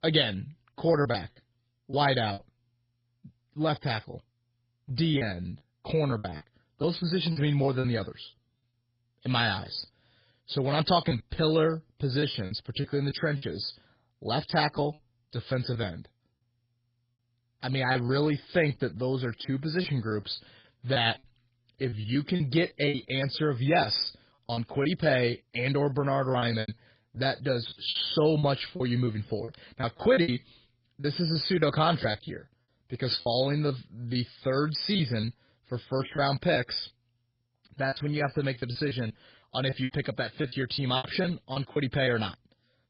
again, quarterback, wideout, left tackle. D end cornerback. Those positions mean more than the others, in my eyes. So when I'm talking pillar positions, particularly in the trenches, left tackle, defensive end. I mean, I really think that those are two position groups that, if you can get a answer of yes on Quiddy Pay and or Bernard Ryman, that does so much for you moving forward. Now Quiddy, this is a pseudo contract year. Because following the the third season for first round picks, that's when you have to make the decision on if you pick up that fifth year team option on Quiddy Pay or not.